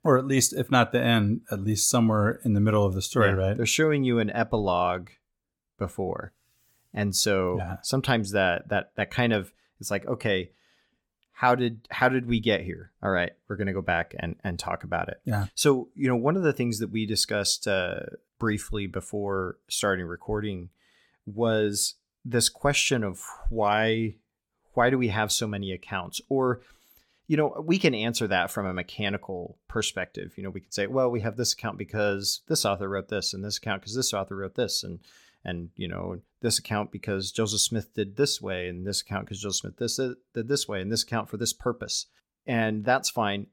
Or at least, if not the end, at least somewhere in the middle of the story, yeah. right? They're showing you an epilogue before. And so yeah. sometimes that that that kind of is like, okay, how did how did we get here? All right, we're gonna go back and, and talk about it. Yeah. So, you know, one of the things that we discussed uh, briefly before starting recording was this question of why why do we have so many accounts? Or you know, we can answer that from a mechanical perspective. You know, we can say, well, we have this account because this author wrote this, and this account because this author wrote this, and and you know, this account because Joseph Smith did this way, and this account because Joseph Smith this, did this way, and this account for this purpose, and that's fine.